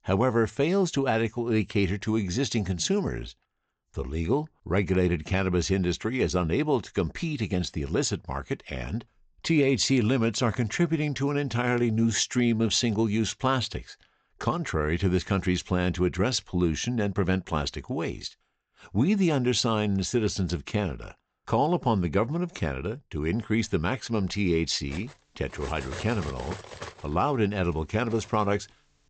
however fails to adequately cater to existing consumers the legal regulated cannabis industry is unable to compete against the illicit market and thc limits are contributing to an entirely new stream of single-use plastics. contrary to this country's plan to address pollution and prevent plastic waste we the undersigned citizens of canada call upon the government of Canada to increase the maximum THC tetrahydrocannabinol allowed in edible cannabis products